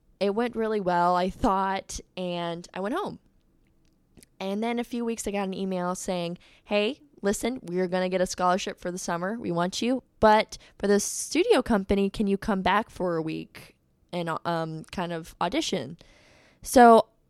It went really well, I thought, and I went home. And then a few weeks, I got an email saying, "Hey, listen, we're going to get a scholarship for the summer. We want you, but for the studio company, can you come back for a week and um, kind of audition?" So